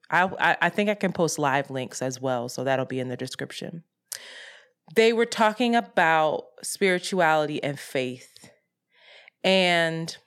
I, I i think i can post live links as well so that'll be in the description they were talking about spirituality and faith and